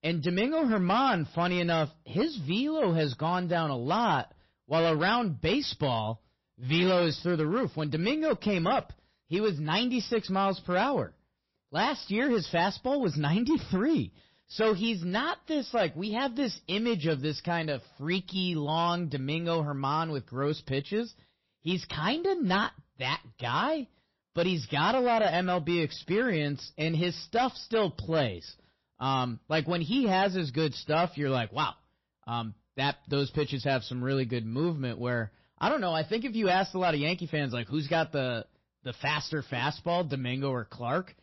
and Domingo Herman, funny enough, his velo has gone down a lot. While around baseball, velo is through the roof. When Domingo came up, he was ninety six miles per hour last year his fastball was 93 so he's not this like we have this image of this kind of freaky long domingo herman with gross pitches he's kinda not that guy but he's got a lot of mlb experience and his stuff still plays um like when he has his good stuff you're like wow um that those pitches have some really good movement where i don't know i think if you asked a lot of yankee fans like who's got the the faster fastball domingo or clark